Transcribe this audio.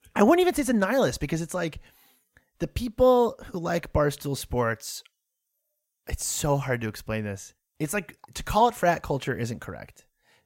I wouldn't even say it's a nihilist because it's like. The people who like barstool sports—it's so hard to explain this. It's like to call it frat culture isn't correct